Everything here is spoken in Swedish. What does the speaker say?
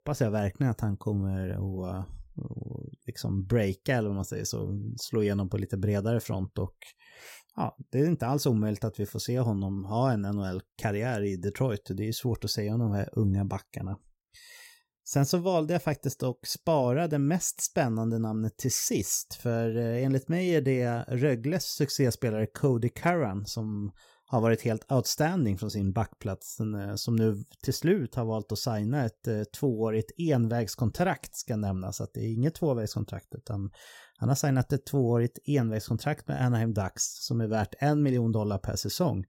jag verkligen att han kommer att Liksom breaka eller vad man säger, slå igenom på lite bredare front och... Ja, det är inte alls omöjligt att vi får se honom ha en NHL-karriär i Detroit. Det är ju svårt att se om de här unga backarna. Sen så valde jag faktiskt att spara det mest spännande namnet till sist. För enligt mig är det Rögles succéspelare Cody Carran som har varit helt outstanding från sin backplats. Som nu till slut har valt att signa ett tvåårigt envägskontrakt. Ska nämnas att det är inget tvåvägskontrakt utan han har signat ett tvåårigt envägskontrakt med Anaheim Ducks som är värt en miljon dollar per säsong.